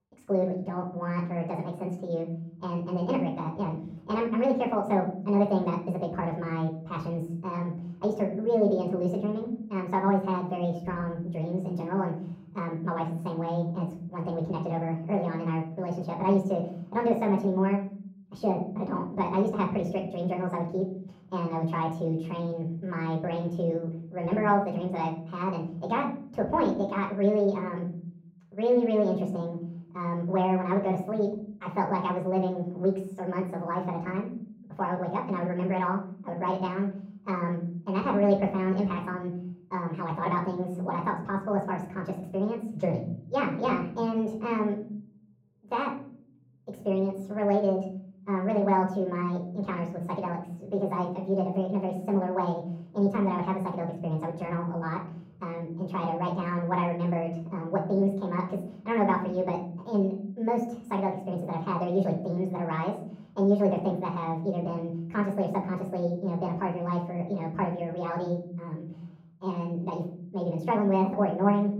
Exclude what you don't want or doesn't make sense to you, and and then integrate that in. And I'm I'm really careful. So another thing that is a big part of my passions, um, I used to really be into lucid dreaming. Um, so I've always had very strong dreams in general and. Um, my wife is the same way and it's one thing we connected over early on in our relationship but i used to i don't do it so much anymore i should but i don't but i used to have pretty strict dream journals i would keep and i would try to train my brain to remember all of the dreams that i've had and it got to a point it got really um, really really interesting um, where when i would go to sleep I felt like I was living weeks or months of life at a time before I would wake up and I would remember it all. I would write it down um, and that had really profound impacts on um, how I thought about things, what I thought was possible as far as conscious experience journey yeah, yeah and um that experience related uh, really well to my Encounters with psychedelics because I viewed it a very, in a very similar way. Anytime that I would have a psychedelic experience, I would journal a lot um, and try to write down what I remembered, um, what themes came up. Because I don't know about for you, but in most psychedelic experiences that I've had, there are usually themes that arise. And usually they're things that have either been consciously or subconsciously, you know, been a part of your life or, you know, part of your reality. Um, and that you've maybe been struggling with or ignoring,